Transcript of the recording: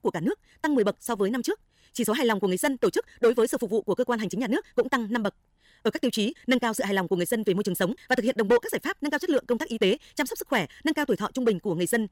của cả nước, tăng 10 bậc so với năm trước. Chỉ số hài lòng của người dân tổ chức đối với sự phục vụ của cơ quan hành chính nhà nước cũng tăng 5 bậc. Ở các tiêu chí nâng cao sự hài lòng của người dân về môi trường sống và thực hiện đồng bộ các giải pháp nâng cao chất lượng công tác y tế, chăm sóc sức khỏe, nâng cao tuổi thọ trung bình của người dân,